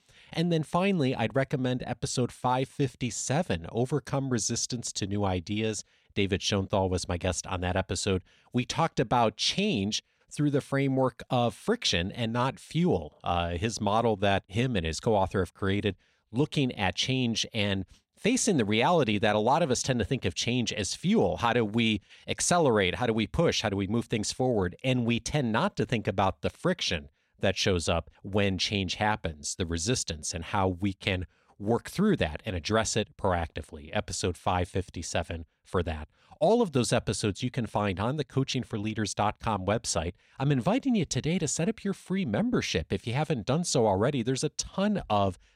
and then finally i'd recommend episode 557 overcome resistance to new ideas david schoenthal was my guest on that episode we talked about change through the framework of friction and not fuel uh, his model that him and his co-author have created looking at change and facing the reality that a lot of us tend to think of change as fuel how do we accelerate how do we push how do we move things forward and we tend not to think about the friction that shows up when change happens the resistance and how we can Work through that and address it proactively. Episode 557 for that. All of those episodes you can find on the coachingforleaders.com website. I'm inviting you today to set up your free membership. If you haven't done so already, there's a ton of